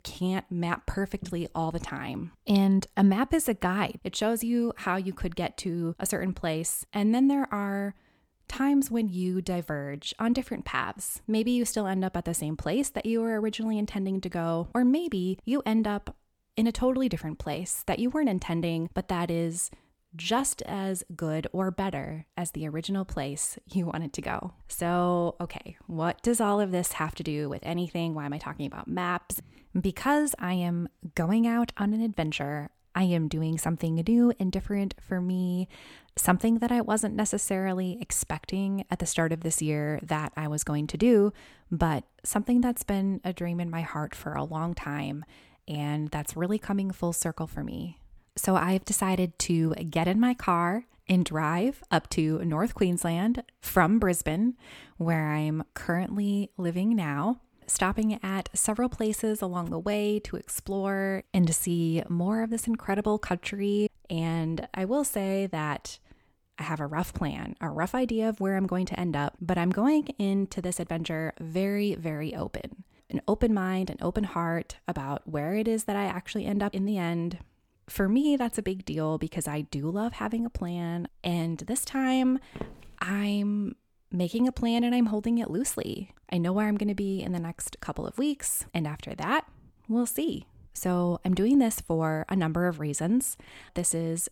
can't map perfectly all the time. And a map is a guide, it shows you how you could get to a certain place. And then there are times when you diverge on different paths. Maybe you still end up at the same place that you were originally intending to go, or maybe you end up in a totally different place that you weren't intending, but that is. Just as good or better as the original place you wanted to go. So, okay, what does all of this have to do with anything? Why am I talking about maps? Because I am going out on an adventure, I am doing something new and different for me, something that I wasn't necessarily expecting at the start of this year that I was going to do, but something that's been a dream in my heart for a long time and that's really coming full circle for me. So, I've decided to get in my car and drive up to North Queensland from Brisbane, where I'm currently living now, stopping at several places along the way to explore and to see more of this incredible country. And I will say that I have a rough plan, a rough idea of where I'm going to end up, but I'm going into this adventure very, very open, an open mind, an open heart about where it is that I actually end up in the end. For me that's a big deal because I do love having a plan and this time I'm making a plan and I'm holding it loosely. I know where I'm going to be in the next couple of weeks and after that, we'll see. So, I'm doing this for a number of reasons. This is